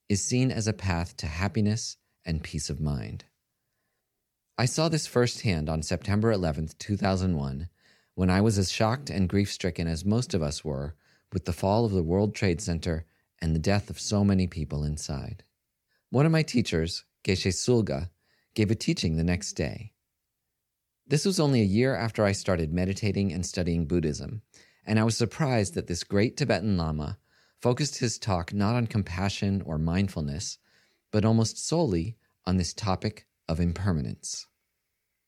is seen as a path to happiness and peace of mind. I saw this firsthand on September 11th, 2001, when I was as shocked and grief stricken as most of us were with the fall of the World Trade Center and the death of so many people inside. One of my teachers, Geshe Sulga, gave a teaching the next day. This was only a year after I started meditating and studying Buddhism, and I was surprised that this great Tibetan Lama focused his talk not on compassion or mindfulness, but almost solely on this topic of impermanence.